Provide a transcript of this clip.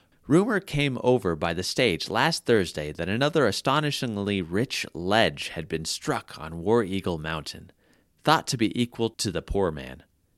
Rumor came over by the stage last Thursday that another astonishingly rich ledge had been struck on War Eagle Mountain, thought to be equal to the Poor Man.